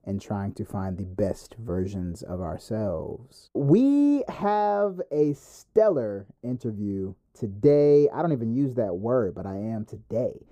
and trying to find the best versions of ourselves. We have a stellar interview today i don't even use that word but i am today